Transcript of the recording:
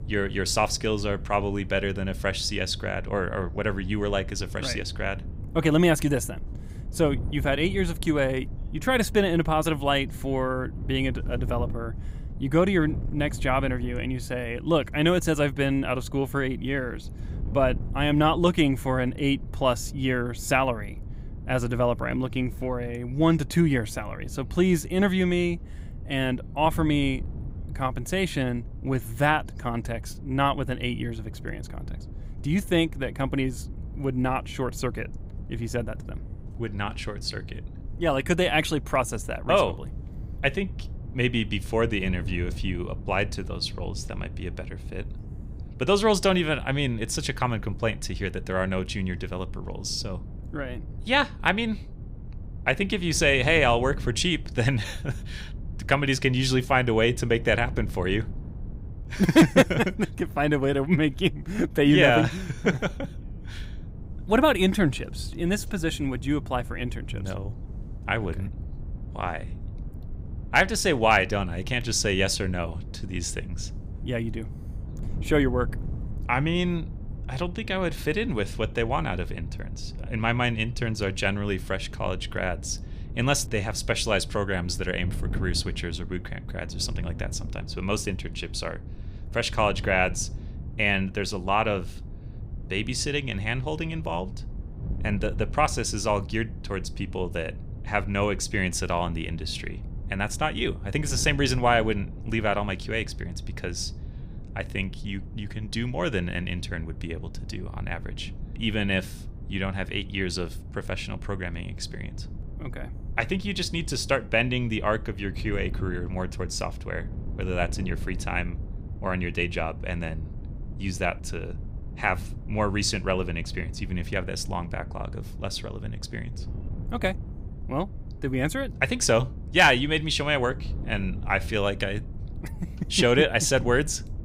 your your soft skills are probably better than a fresh CS grad or, or whatever you were like as a fresh right. CS grad. Okay, let me ask you this then. So you've had eight years of QA. You try to spin it in a positive light for being a, a developer. You go to your next job interview and you say, Look, I know it says I've been out of school for eight years, but I am not looking for an eight plus year salary as a developer. I'm looking for a one to two year salary. So please interview me and offer me compensation with that context, not with an eight years of experience context. Do you think that companies would not short circuit if you said that to them? Would not short circuit. Yeah, like could they actually process that reasonably? Oh, I think Maybe before the interview, if you applied to those roles, that might be a better fit. But those roles don't even—I mean, it's such a common complaint to hear that there are no junior developer roles. So, right? Yeah, I mean, I think if you say, "Hey, I'll work for cheap," then the companies can usually find a way to make that happen for you. they can find a way to make you pay you yeah. nothing. what about internships? In this position, would you apply for internships? No, I wouldn't. Okay. Why? i have to say why don't i i can't just say yes or no to these things yeah you do show your work i mean i don't think i would fit in with what they want out of interns in my mind interns are generally fresh college grads unless they have specialized programs that are aimed for career switchers or boot camp grads or something like that sometimes but most internships are fresh college grads and there's a lot of babysitting and handholding involved and the, the process is all geared towards people that have no experience at all in the industry and that's not you. I think it's the same reason why I wouldn't leave out all my QA experience because I think you, you can do more than an intern would be able to do on average, even if you don't have eight years of professional programming experience. Okay. I think you just need to start bending the arc of your QA career more towards software, whether that's in your free time or on your day job, and then use that to have more recent relevant experience, even if you have this long backlog of less relevant experience. Okay. Well, did we answer it? I think so. Yeah, you made me show my work, and I feel like I showed it. I said words.